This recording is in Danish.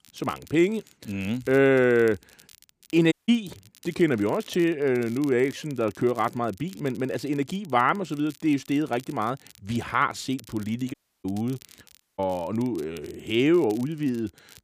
så mange penge. Mm. Øh, energi, det kender vi også til. Øh, nu er jeg ikke sådan, der kører ret meget bil, men, men altså, energi, varme og så videre, det er jo steget rigtig meget. Vi har set politikerne være ude og nu hæve og udvide